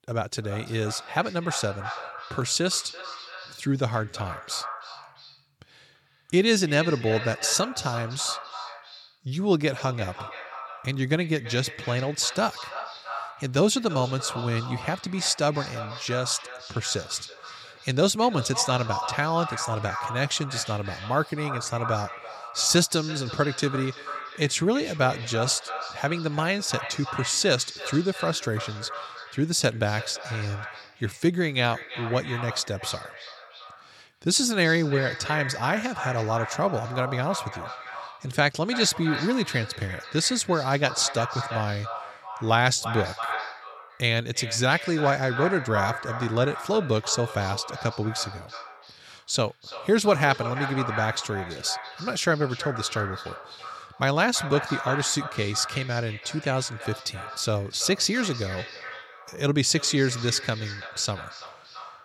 about today is habit number seven persist through the hard times. It is inevitable that sometimes you will get hung up and you're going to get just plain old stuck. And those are the moments when you have to be stubborn and just persist. In those moments, it's not about talent, it's not about connections, it's not about marketing, it's not about systems and productivity. It's really about just having the mindset to persist through the frustrations, through the setbacks, and you're figuring out what your next steps are this is an area where at times i have had a lot of trouble i'm going to be honest with you in fact let me just be really transparent this is where i got stuck with my last book and it's exactly why i wrote a draft of the let it flow book so fast a couple of weeks ago so here's what happened let me give you the backstory of this i'm not sure i've ever told this story before my last book the artist suitcase came out in 2015 so six years ago it'll be six years this coming summer